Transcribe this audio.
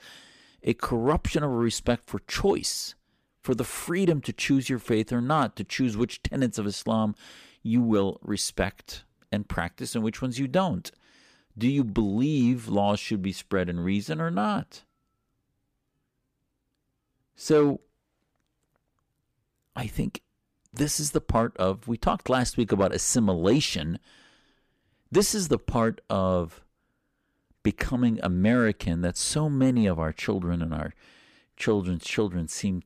a corruption of a respect for choice, for the freedom to choose your faith or not, to choose which tenets of Islam you will respect and practice and which ones you don't. Do you believe laws should be spread in reason or not? So, I think this is the part of, we talked last week about assimilation. This is the part of becoming American that so many of our children and our children's children seem